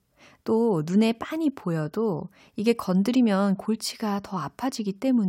또, 눈에 빤히 보여도 이게 건드리면 골치가 더 아파지기